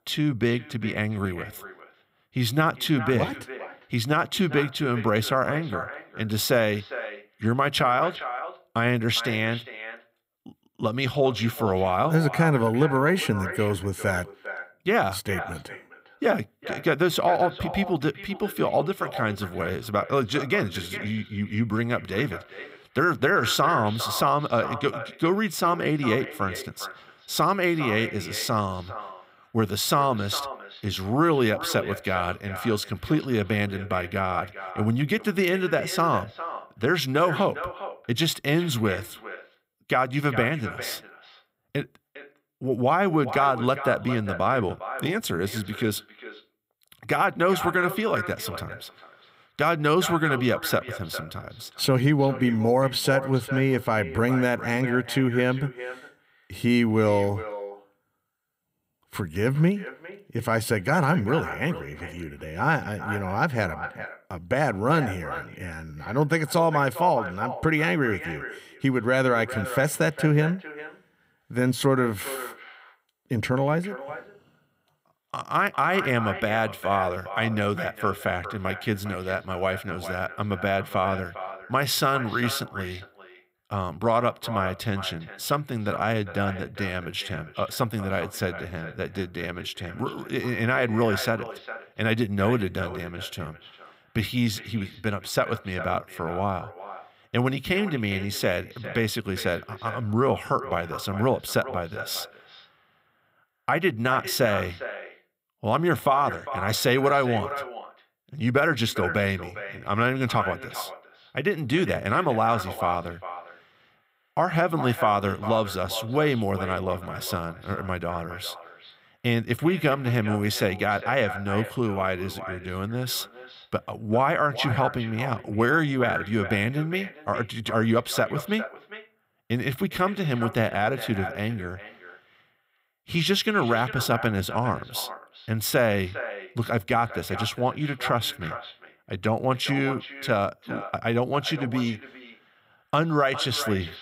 too big to be angry with. He's not too big. What? he's not too big to embrace our anger and to say you're my child i understand let me hold you for a while there's a kind of a liberation that goes with that yeah. statement yeah there's all, all people, people feel all different kinds of ways about again just you, you bring up david there are, there are psalms psalm, uh, go, go read psalm 88 for instance psalm 88 is a psalm where the psalmist is really upset with God and feels completely abandoned by God. And when you get to the end of that psalm, there's no hope. It just ends with, God, you've abandoned us. And why would God let that be in the Bible? The answer is, is because God knows we're going to feel like that sometimes. God knows we're going to be upset with him sometimes. So he won't be more upset with me if I bring that anger to him. He will forgive me? If I say, God, I'm really angry with you today. I, I you know, I've had a, a bad run here, and and I don't think it's all my fault. And I'm pretty angry with you. He would rather I confess that to him than sort of internalize it. I I am a bad father. I know that for a fact, and my kids know that. My wife knows that. I'm a bad father. My son recently. Um, brought up to my attention something that I had done that damaged him, uh, something that I had said to him that did damage to him, and I had really said it, and I didn't know it had done damage to him, but he's he was been upset with me about it for a while, and when he came to me and he said, basically said, I'm real hurt by this, I'm real upset by this, I did not say, well I'm your father and I say what I want, and you better just obey me, and I'm not even going to talk about this, I didn't do that, and I'm a lousy father. Our Heavenly Father loves us way more than I love my son or my daughters. And if we come to him and we say, God, I have no clue why it is that you're doing this, but why aren't you helping me out? Where are you at? Have you abandoned me? Are you upset with me? And if we come to him with that attitude of anger, he's just gonna wrap us up in his arms and say, Look, I've got this. I just want you to trust me. I don't want you to, I don't want you to be unrighteously